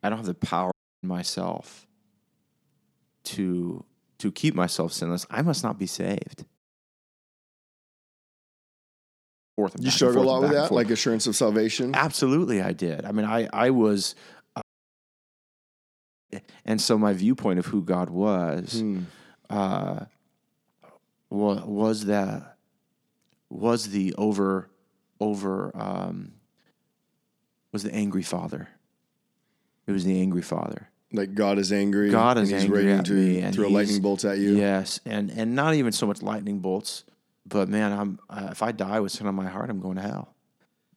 I don't have the power within myself to To keep myself sinless, I must not be saved, forth. And back you struggled a lot with that, like assurance of salvation. Absolutely, I did. I mean, I I was and so my viewpoint of who God was hmm. uh, was, was that was the over over um, was the angry Father. It was the angry Father. Like God is angry, God and is he's angry through threw lightning bolts at you yes and and not even so much lightning bolts, but man i'm uh, if I die with sin on my heart, I'm going to hell